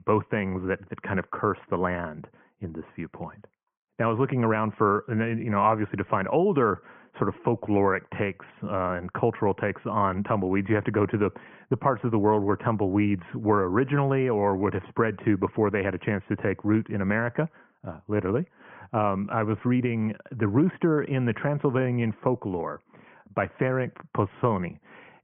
both things that, that kind of curse the land in this viewpoint. Now I was looking around for, and you know, obviously to find older sort of folkloric takes uh, and cultural takes on tumbleweeds, you have to go to the the parts of the world where tumbleweeds were originally or would have spread to before they had a chance to take root in America. Uh, literally um, i was reading the rooster in the transylvanian folklore by Ferenc posoni